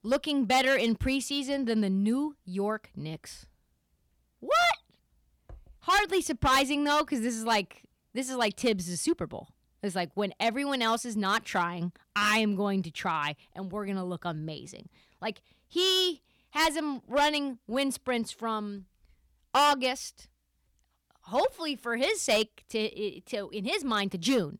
looking better in preseason than the New York Knicks. What? Hardly surprising though, because this is like this is like Tibbs Super Bowl. It's like when everyone else is not trying, I am going to try, and we're gonna look amazing. Like he has him running wind sprints from August, hopefully for his sake to to in his mind to June,